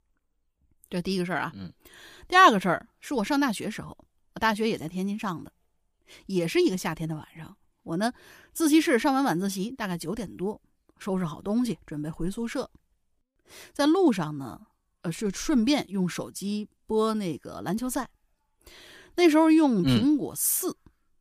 。这第一个事儿啊、嗯。第二个事儿是我上大学时候，大学也在天津上的，也是一个夏天的晚上。我呢，自习室上完晚自习，大概九点多，收拾好东西准备回宿舍，在路上呢，呃，是顺便用手机播那个篮球赛。那时候用苹果四